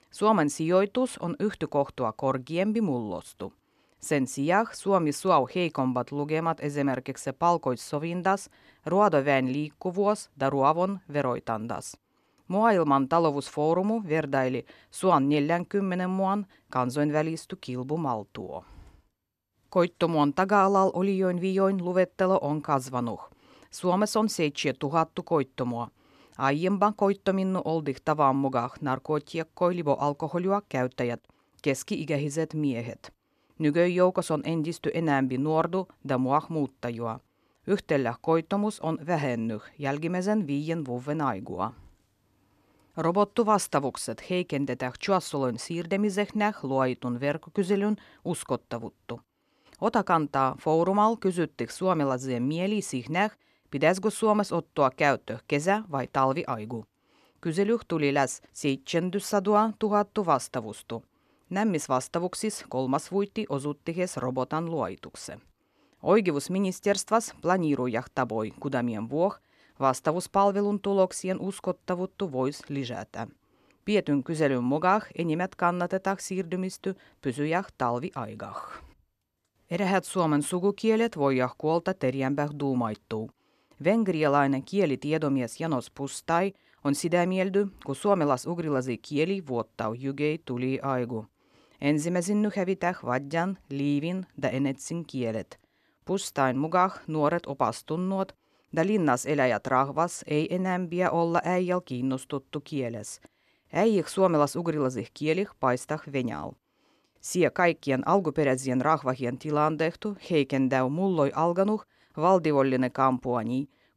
Suomen sijoitus on yhtykohtua korgiempi mullostu. Sen sijaan Suomi suau heikombat lukemat esimerkiksi palkois sovindas, ruodoväen liikkuvuos ja ruovon veroitandas. Muailman talovusfoorumu verdaili suon 40 muan kansainvälistu kilpu maltuo. Koittomuon taga oli join vijoin luvettelo on kasvanut. Suomessa on 7000 koittomua. Aiempaan koittominnu oldih tavan mukaan narkotiekkoilivo alkoholua käyttäjät, keski-ikäiset miehet. Nykyään on entisty enemmän nuorto ja muuak muuttajua. Yhtellä on vähenny jälkimmäisen viien vuven aigoa. Robottu vastavukset heikentetään Chuassolon siirdemiseksi näh luoitun uskottavuttu. Ota kantaa foorumal kysytti suomalaisen mieli siih näh, pitäisikö Suomessa ottaa kesä vai talvi aigu. Kyselyh tuli läs 700 tuhattu vastavustu. Nämmis vastavuksis kolmas vuitti ozuttihes robotan luoitukse. Oigivusministerstvas planiiru jahtavoi kudamien vuoh, vastavuspalvelun tuloksien uskottavuttu vois lisätä. Pietyn kyselyn mukaan enimet kannatetah siirtymisty talvi aigah. Erehät suomen sukukielet voijah kuolta terjämpää duumaittuu. Vengrialainen kielitiedomies Janos Pustai on sitä ku kun ugrilasi kieli vuottaa jygei tuli aigu. Ensimmäisen nu liivin da enetsin kielet. Pustain mugah nuoret opastunnot, da linnas eläjät rahvas ei enää vielä olla äijällä kiinnostuttu kieles. Äijäk suomelas ugrilasih kielih paistah venial. Sie kaikkien alkuperäisien rahvahien tilantehtu heikendäu mulloi alganuh valtiollinen kampuani,